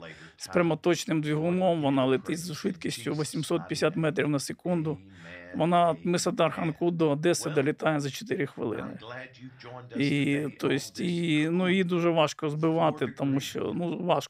з прямоточним двигуном, вона летить з швидкістю 850 метрів на секунду. Вона, мисота ханку до Одеси, долітає за 4 хвилини. І, то есть, і ну, Її дуже важко збивати, тому що Ну,